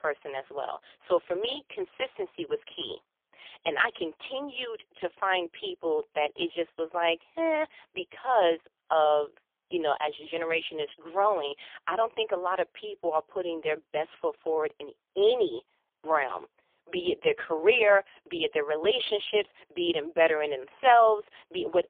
as well? So for me, consistency was key, and I continued to find people that it just was like, eh, because of you know, as your generation is growing, I don't think a lot of people are putting their best foot forward in any realm. Be it their career, be it their relationships, be it them in themselves, be it